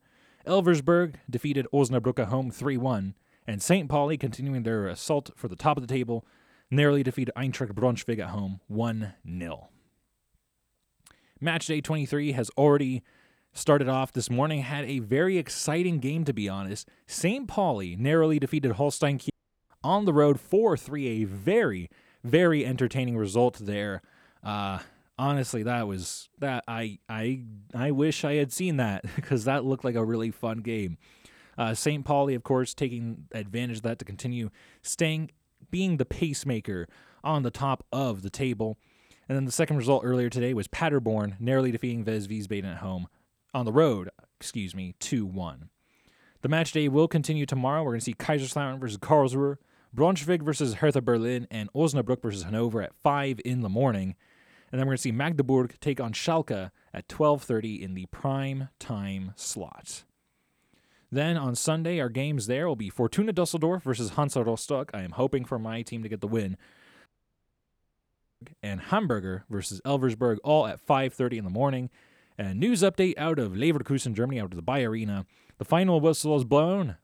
Elversberg defeated Osnabrück at home 3-1. And St. Pauli, continuing their assault for the top of the table, narrowly defeated Eintracht Braunschweig at home 1-0. Match day 23 has already started off this morning. Had a very exciting game to be honest. Saint Pauli narrowly defeated Holstein Kiel on the road 4-3. A very, very entertaining result there. Uh, honestly, that was that I, I I wish I had seen that, because that looked like a really fun game. Uh, St. Pauli, of course, taking advantage of that to continue staying being the pacemaker on the top of the table. And then the second result earlier today was Paderborn narrowly defeating Veswiesbaden at home on the road, excuse me, 2-1. The match day will continue tomorrow. We're going to see Kaiserslautern versus Karlsruhe, Braunschweig versus Hertha Berlin and Osnabrück versus Hanover at 5 in the morning. And then we're going to see Magdeburg take on Schalke at 12:30 in the prime time slot. Then on Sunday our games there will be Fortuna Düsseldorf versus Hansa Rostock. I am hoping for my team to get the win. Nuremberg and Hamburger versus Elversberg all at 5.30 in the morning. And a news update out of Leverkusen, Germany, out of the Bay Arena. The final whistle is blown.